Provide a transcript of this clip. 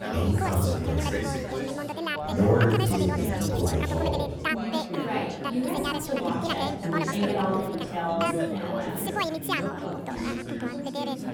i percorsi di ognuna di voi eh, nel mondo dell'arte attraverso dei luoghi specifici, proprio come delle tappe eh, da disegnare su una cartina che è un po' la vostra vita artistica. Um, se vuoi, iniziamo appunto a, appunto a vedere